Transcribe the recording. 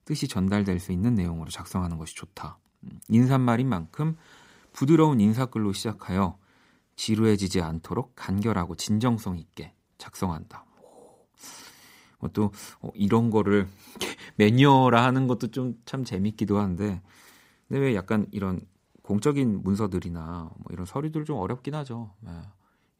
전달될 수 있는 내용으로 작성하는 것이 좋다. 인삿말인 만큼 부드러운 인사글로 시작하여 지루해지지 않도록 간결하고 진정성 있게 작성한다. 또 이런 거를 매뉴얼화 하는 것도 좀참 재밌기도 한데, 근데 왜 약간 이런 공적인 문서들이나, 뭐, 이런 서류들 좀 어렵긴 하죠.